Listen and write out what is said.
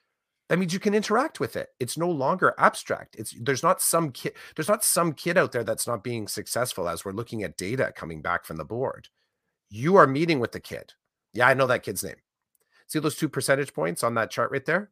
That means you can interact with it. It's no longer abstract. It's there's not some kid, there's not some kid out there that's not being successful as we're looking at data coming back from the board. You are meeting with the kid. Yeah, I know that kid's name. See those two percentage points on that chart right there?